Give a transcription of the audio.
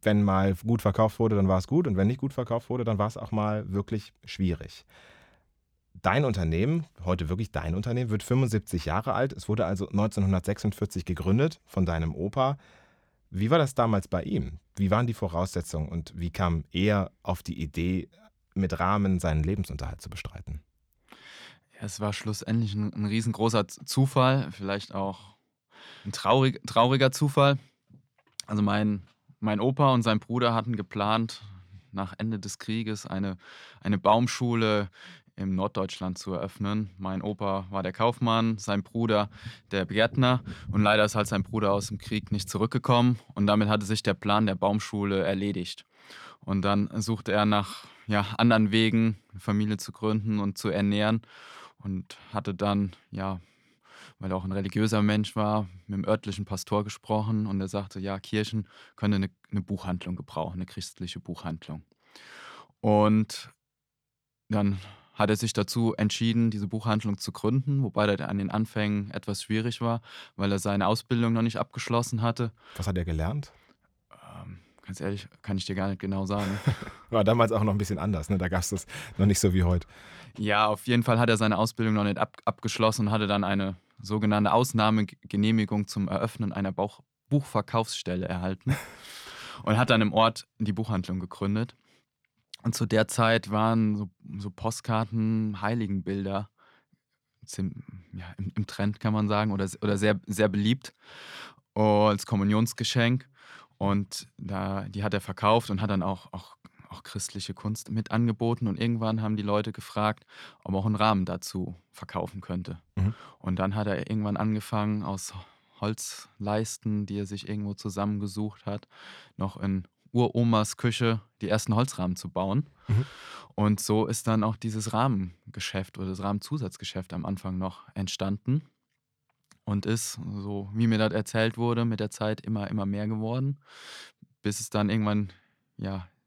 Wenn mal gut verkauft wurde, dann war es gut. Und wenn nicht gut verkauft wurde, dann war es auch mal wirklich schwierig. Dein Unternehmen, heute wirklich dein Unternehmen, wird 75 Jahre alt. Es wurde also 1946 gegründet von deinem Opa. Wie war das damals bei ihm? Wie waren die Voraussetzungen und wie kam er auf die Idee, mit Rahmen seinen Lebensunterhalt zu bestreiten? Ja, es war schlussendlich ein, ein riesengroßer Zufall, vielleicht auch ein traurig, trauriger Zufall. Also mein, mein Opa und sein Bruder hatten geplant, nach Ende des Krieges eine, eine Baumschule in Norddeutschland zu eröffnen. Mein Opa war der Kaufmann, sein Bruder der Gärtner. Und leider ist halt sein Bruder aus dem Krieg nicht zurückgekommen. Und damit hatte sich der Plan der Baumschule erledigt. Und dann suchte er nach ja, anderen Wegen, eine Familie zu gründen und zu ernähren. Und hatte dann ja weil er auch ein religiöser Mensch war, mit dem örtlichen Pastor gesprochen und er sagte, ja, Kirchen können eine, eine Buchhandlung gebrauchen, eine christliche Buchhandlung. Und dann hat er sich dazu entschieden, diese Buchhandlung zu gründen, wobei er an den Anfängen etwas schwierig war, weil er seine Ausbildung noch nicht abgeschlossen hatte. Was hat er gelernt? Ganz ehrlich, kann ich dir gar nicht genau sagen. war damals auch noch ein bisschen anders, ne? Da gab es das noch nicht so wie heute. Ja, auf jeden Fall hat er seine Ausbildung noch nicht ab, abgeschlossen und hatte dann eine sogenannte Ausnahmegenehmigung zum Eröffnen einer Bauch- Buchverkaufsstelle erhalten und hat dann im Ort die Buchhandlung gegründet. Und zu der Zeit waren so, so Postkarten, Heiligenbilder, ja, im, im Trend kann man sagen, oder, oder sehr, sehr beliebt als Kommunionsgeschenk. Und da, die hat er verkauft und hat dann auch... auch auch christliche Kunst mit angeboten. Und irgendwann haben die Leute gefragt, ob er auch einen Rahmen dazu verkaufen könnte. Mhm. Und dann hat er irgendwann angefangen, aus Holzleisten, die er sich irgendwo zusammengesucht hat, noch in Uromas Küche die ersten Holzrahmen zu bauen. Mhm. Und so ist dann auch dieses Rahmengeschäft oder das Rahmenzusatzgeschäft am Anfang noch entstanden. Und ist, so wie mir das erzählt wurde, mit der Zeit immer, immer mehr geworden, bis es dann irgendwann, ja,